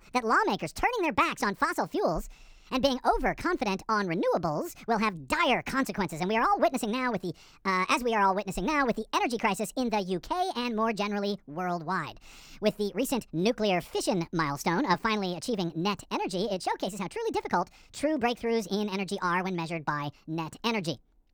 that lawmakers turning their backs on fossil fuels and being overconfident on renewables will have dire consequences and we are all witnessing now with the uh, as we are all witnessing now with the energy crisis in the uk and more generally worldwide with the recent nuclear fission milestone of finally achieving net energy it showcases how truly difficult true breakthroughs in energy are when measured by net energy